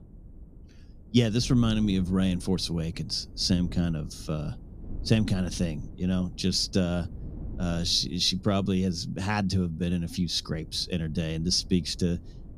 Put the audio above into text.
Yeah, this reminded me of Ray and Force Awakens. Same kind of, uh, same kind of thing. You know, just uh, uh, she she probably has had to have been in a few scrapes in her day, and this speaks to